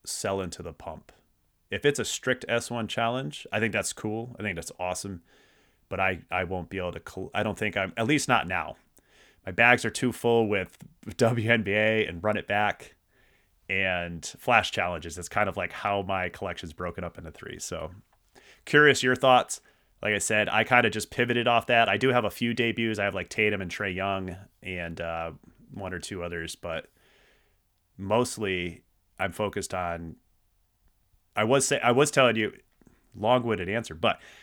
sell into the pump. If it's a strict S1 challenge, I think that's cool. I think that's awesome. But I, I won't be able to, I don't think I'm, at least not now. My bags are too full with WNBA and Run It Back and Flash challenges. It's kind of like how my collection's broken up into three. So curious your thoughts. Like I said, I kind of just pivoted off that. I do have a few debuts. I have like Tatum and Trey Young and uh, one or two others, but mostly I'm focused on. I was say I was telling you, long-winded answer. But